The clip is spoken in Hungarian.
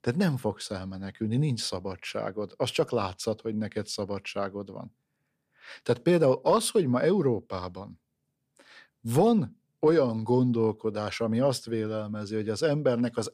Tehát nem fogsz elmenekülni, nincs szabadságod. Az csak látszat, hogy neked szabadságod van. Tehát például az, hogy ma Európában van olyan gondolkodás, ami azt vélelmezi, hogy az embernek az